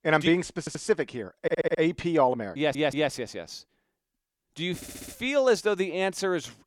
And I'm Do being y- specific here. AP All-American. Yes, yes, yes. Do you feel as though the answer is